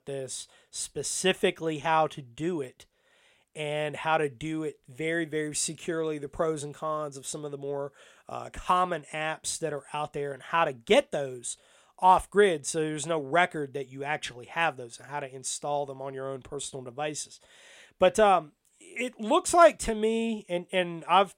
this specifically how to do it and how to do it very, very securely, the pros and cons of some of the more uh, common apps that are out there, and how to get those off grid so there's no record that you actually have those, and how to install them on your own personal devices. But, um, it looks like to me, and, and I've